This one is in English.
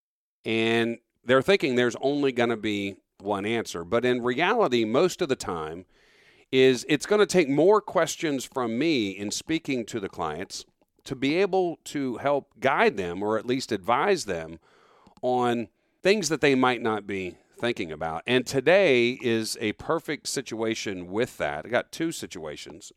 and they're thinking there's only going to be one answer but in reality most of the time is it's going to take more questions from me in speaking to the clients to be able to help guide them or at least advise them on things that they might not be thinking about and today is a perfect situation with that i got two situations